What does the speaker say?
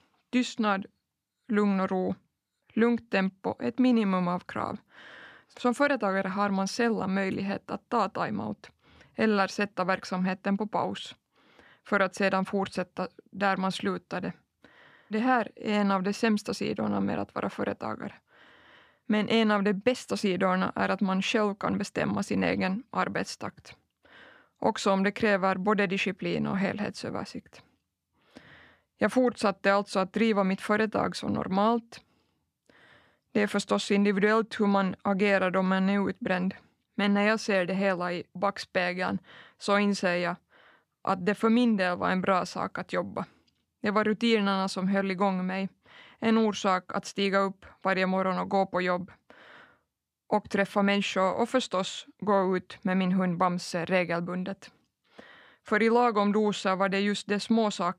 tystnad, lugn och ro, lugnt tempo, ett minimum av krav. Som företagare har man sällan möjlighet att ta time eller sätta verksamheten på paus, för att sedan fortsätta där man slutade. Det här är en av de sämsta sidorna med att vara företagare. Men en av de bästa sidorna är att man själv kan bestämma sin egen arbetstakt. Också om det kräver både disciplin och helhetsöversikt. Jag fortsatte alltså att driva mitt företag som normalt. Det är förstås individuellt hur man agerar då man är utbränd. Men när jag ser det hela i backspegeln så inser jag att det för min del var en bra sak att jobba. Det var rutinerna som höll igång mig. En orsak att stiga upp varje morgon och gå på jobb och träffa människor och förstås gå ut med min hund Bamse regelbundet. För i lagom dosa var det just de små